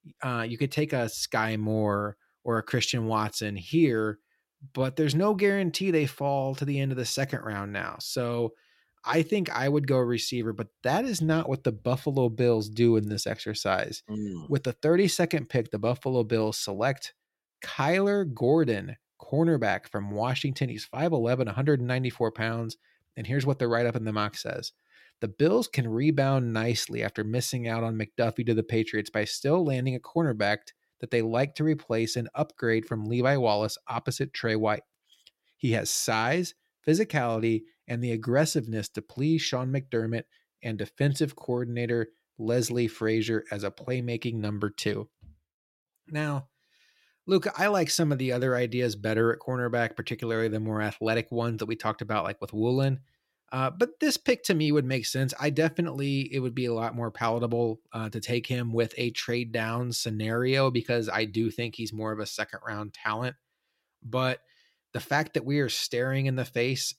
Uh, you could take a Sky Moore or a Christian Watson here, but there's no guarantee they fall to the end of the second round now. So I think I would go receiver, but that is not what the Buffalo Bills do in this exercise. Mm-hmm. With the 32nd pick, the Buffalo Bills select Kyler Gordon, cornerback from Washington. He's 5'11, 194 pounds. And here's what the write up in the mock says. The Bills can rebound nicely after missing out on McDuffie to the Patriots by still landing a cornerback that they like to replace and upgrade from Levi Wallace opposite Trey White. He has size, physicality, and the aggressiveness to please Sean McDermott and defensive coordinator Leslie Frazier as a playmaking number two. Now, Luca, I like some of the other ideas better at cornerback, particularly the more athletic ones that we talked about, like with Woolen. Uh, but this pick to me would make sense. I definitely, it would be a lot more palatable uh, to take him with a trade down scenario because I do think he's more of a second round talent. But the fact that we are staring in the face